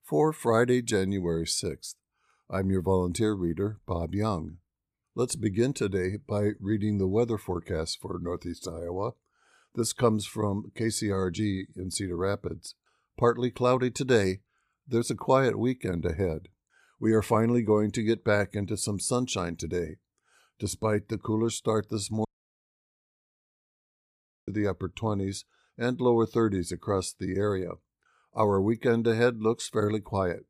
for friday january 6th i'm your volunteer reader bob young let's begin today by reading the weather forecast for northeast iowa this comes from k c r g in cedar rapids partly cloudy today there's a quiet weekend ahead we are finally going to get back into some sunshine today despite the cooler start this morning the upper 20s and lower 30s across the area. Our weekend ahead looks fairly quiet.